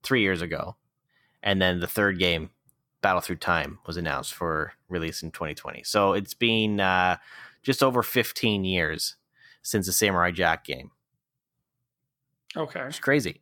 3 years ago. And then the third game, Battle Through Time, was announced for release in 2020. So it's been uh, just over 15 years since the Samurai Jack game. Okay. It's crazy.